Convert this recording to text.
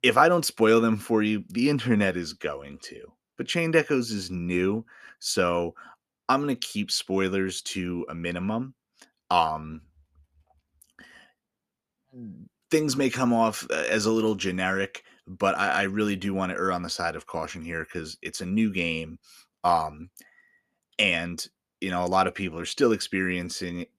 If I don't spoil them for you, the internet is going to. But Chain Echoes is new, so I'm gonna keep spoilers to a minimum. Um Things may come off as a little generic, but I, I really do want to err on the side of caution here because it's a new game, Um, and you know a lot of people are still experiencing